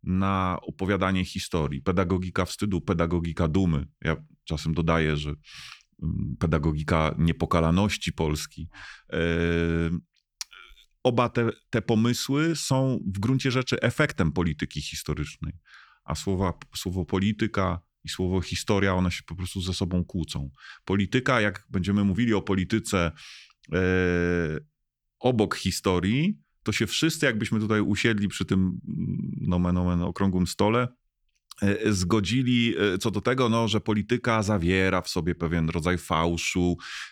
na opowiadanie historii. Pedagogika wstydu, pedagogika dumy. Ja czasem dodaję, że pedagogika niepokalaności Polski. Oba te, te pomysły są w gruncie rzeczy efektem polityki historycznej. A słowa, słowo polityka i słowo historia, one się po prostu ze sobą kłócą. Polityka, jak będziemy mówili o polityce obok historii, to się wszyscy, jakbyśmy tutaj usiedli przy tym nomen, nomen, okrągłym stole, zgodzili co do tego, no, że polityka zawiera w sobie pewien rodzaj fałszu,